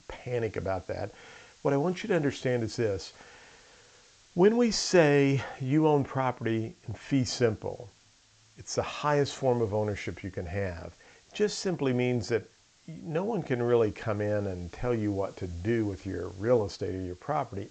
panic about that. What I want you to understand is this when we say you own property in fee simple, it's the highest form of ownership you can have. It just simply means that no one can really come in and tell you what to do with your real estate or your property